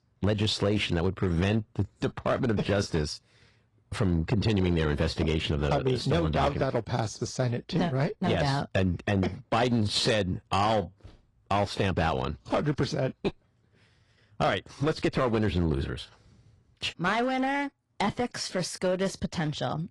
legislation that would prevent the Department of Justice. From continuing their investigation of the I mean, stolen no document. I no doubt that'll pass the Senate too, no, right? No yes, doubt. and, and Biden said, I'll, I'll stamp that one. 100%. All right, let's get to our winners and losers. My winner, ethics for SCOTUS potential.